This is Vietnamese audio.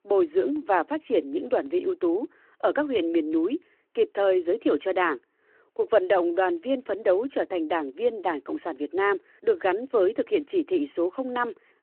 bồi dưỡng và phát triển những đoàn viên ưu tú ở các huyện miền núi kịp thời giới thiệu cho Đảng. Cuộc vận động đoàn viên phấn đấu trở thành đảng viên Đảng Cộng sản Việt Nam được gắn với thực hiện chỉ thị số 05